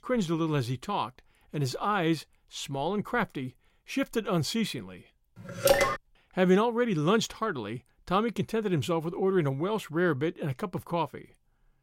cringed a little as he talked, and his eyes, small and crafty, shifted unceasingly. Having already lunched heartily, Tommy contented himself with ordering a Welsh rarebit and a cup of coffee.